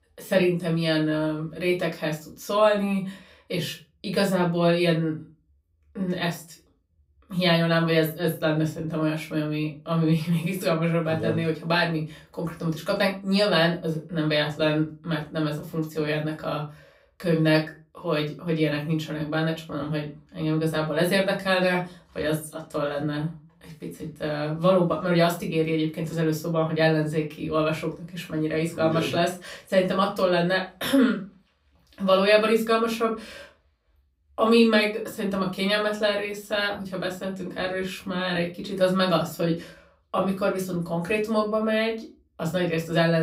szerintem milyen réteghez tud szólni, és igazából ilyen ezt hiányolnám, vagy ez, ez, lenne szerintem olyasmi, ami, ami még izgalmasabb tenné, hogyha bármi konkrétumot is kapnánk. Nyilván az nem véletlen, mert nem ez a funkciója ennek a könyvnek, hogy, hogy ilyenek nincsenek benne, csak mondom, hogy engem igazából ez érdekelne, vagy az attól lenne egy picit valóban, mert ugye azt ígéri egyébként az előszóban, hogy ellenzéki olvasóknak is mennyire izgalmas Igen. lesz. Szerintem attól lenne valójában izgalmasabb, ami meg szerintem a kényelmetlen része, hogyha beszéltünk erről is már egy kicsit, az meg az, hogy amikor viszont konkrétumokba megy, az nagyrészt az